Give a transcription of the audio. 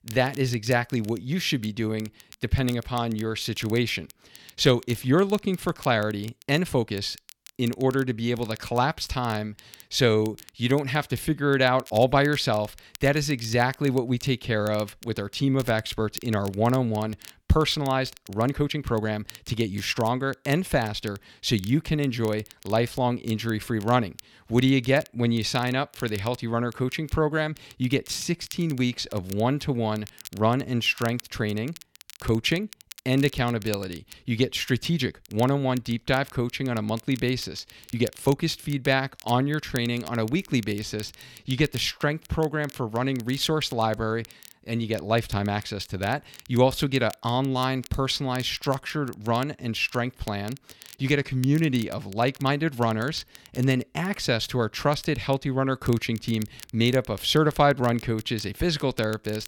that is exactly what you should be doing, depending upon your situation. So, if you're looking for clarity and focus. In order to be able to collapse time so you don't have to figure it out all by yourself, that is exactly what we take care of with our team of experts in our one on one personalized run coaching program to get you stronger and faster so you can enjoy lifelong injury free running. What do you get when you sign up for the Healthy Runner Coaching Program? You get 16 weeks of one to one run and strength training, coaching, and accountability. You get strategic one on one deep dive coaching on a monthly basis. You get focused feedback on your training on a weekly basis. You get the strength program for running Resource Library. And you get lifetime access to that. You also get an online, personalized, structured run and strength plan. You get a community of like minded runners and then access to our trusted healthy runner coaching team made up of certified run coaches, a physical